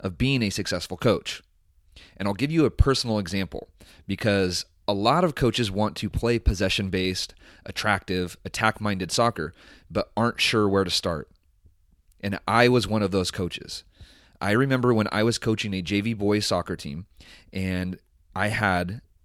of being a successful coach. And I'll give you a personal example because a lot of coaches want to play possession based, attractive, attack minded soccer, but aren't sure where to start. And I was one of those coaches. I remember when I was coaching a JV boys soccer team and I had